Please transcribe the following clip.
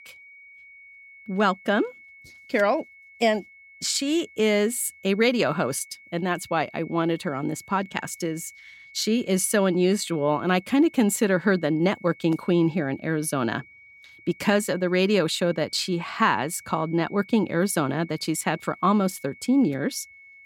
Hi. Welcome, Carol. And she is a radio host and that's why I wanted her on this podcast is she is so unusual and I kind of consider her the networking queen here in Arizona because of the radio show that she has called Networking Arizona that she's had for almost 13 years